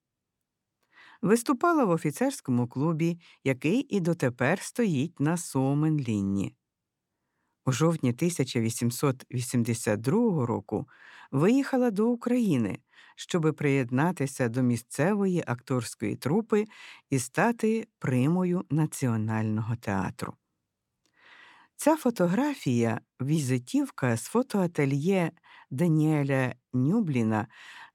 Виступала в офіцерському клубі, який і дотепер стоїть на Соменлінні. У жовтні 1882 року виїхала до України, щоб приєднатися до місцевої акторської трупи і стати примою національного театру. Ця фотографія візитівка з фотоательє Даніеля Нюбліна